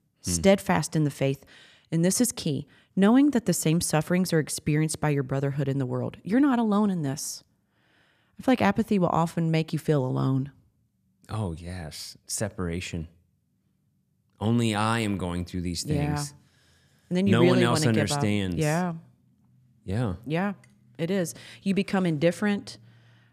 hmm. steadfast in the faith and this is key knowing that the same sufferings are experienced by your brotherhood in the world you're not alone in this i feel like apathy will often make you feel alone Oh yes, separation. Only I am going through these things. Yeah. And then you no really one else understands. Yeah, yeah, yeah. It is. You become indifferent.